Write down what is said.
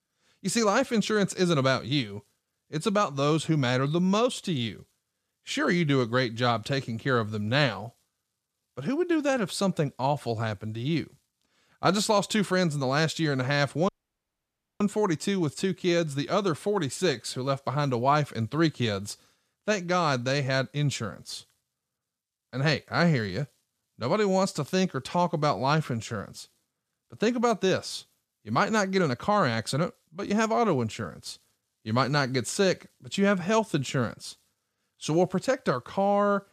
You see life insurance isn't about you. It's about those who matter the most to you. Sure you do a great job taking care of them now, but who would do that if something awful happened to you? I just lost two friends in the last year and a half. 142 with two kids, the other 46 who left behind a wife and three kids. Thank God they had insurance. And hey, I hear you. Nobody wants to think or talk about life insurance. But think about this. You might not get in a car accident, but you have auto insurance. You might not get sick, but you have health insurance. So we'll protect our car,